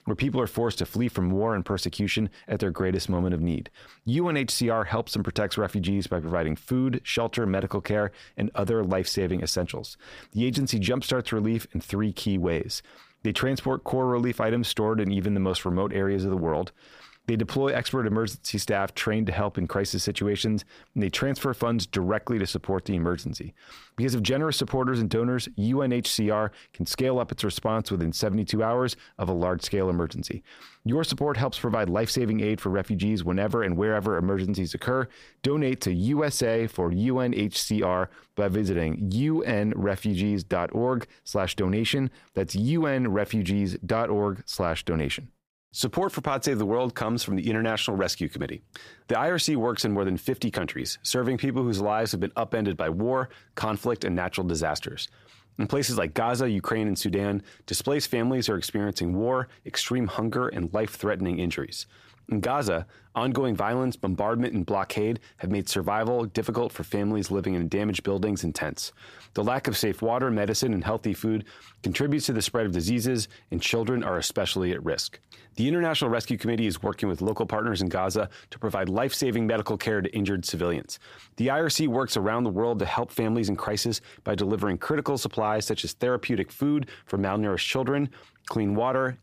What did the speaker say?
where people are forced to flee from war and persecution at their greatest moment of need. UNHCR helps and protects refugees by providing food, shelter, medical care, and other life saving essentials. The agency jumpstarts relief in three key ways. They transport core relief items stored in even the most remote areas of the world. They deploy expert emergency staff trained to help in crisis situations, and they transfer funds directly to support the emergency. Because of generous supporters and donors, UNHCR can scale up its response within 72 hours of a large scale emergency. Your support helps provide life saving aid for refugees whenever and wherever emergencies occur. Donate to USA for UNHCR by visiting unrefugees.org/slash donation. That's unrefugees.org/slash donation. Support for Pod Save the World comes from the International Rescue Committee. The IRC works in more than 50 countries, serving people whose lives have been upended by war, conflict, and natural disasters. In places like Gaza, Ukraine, and Sudan, displaced families are experiencing war, extreme hunger, and life threatening injuries. In Gaza, ongoing violence, bombardment, and blockade have made survival difficult for families living in damaged buildings and tents. The lack of safe water, medicine, and healthy food contributes to the spread of diseases, and children are especially at risk. The International Rescue Committee is working with local partners in Gaza to provide life-saving medical care to injured civilians. The IRC works around the world to help families in crisis by delivering critical supplies such as therapeutic food for malnourished children, clean water,